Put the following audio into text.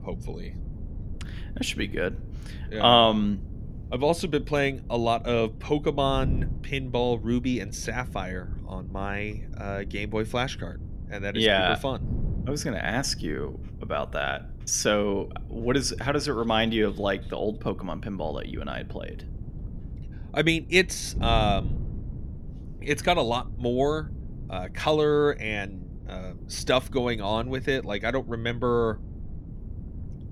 Hopefully, that should be good. Yeah. Um, I've also been playing a lot of Pokemon Pinball Ruby and Sapphire on my uh, Game Boy Flashcard, and that is yeah. super fun. I was going to ask you about that. So, what is how does it remind you of like the old Pokemon Pinball that you and I had played? I mean, it's um, it's got a lot more. Uh, color and um, stuff going on with it. Like I don't remember.